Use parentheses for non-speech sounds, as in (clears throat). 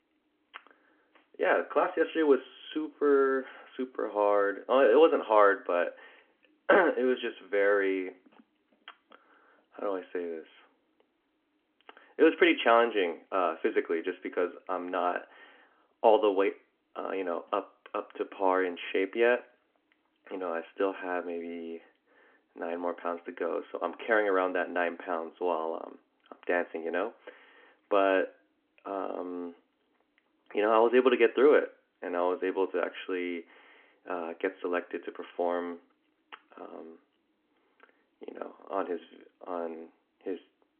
yeah, class yesterday was super, super hard. Oh, it wasn't hard, but (clears throat) it was just very how do I say this? It was pretty challenging, uh, physically, just because I'm not all the way, uh, you know, up up to par in shape yet. You know, I still have maybe nine more pounds to go, so I'm carrying around that nine pounds while um, I'm dancing. You know, but um, you know, I was able to get through it, and I was able to actually uh, get selected to perform. Um, you know, on his on his.